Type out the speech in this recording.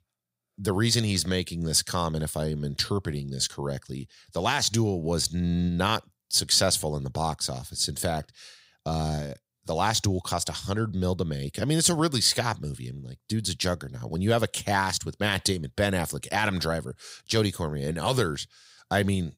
the reason he's making this comment, if I am interpreting this correctly, the last duel was not successful in the box office. In fact, uh the last duel cost a hundred mil to make i mean it's a ridley scott movie i'm mean, like dude's a juggernaut when you have a cast with matt damon ben affleck adam driver jodie Cormier, and others i mean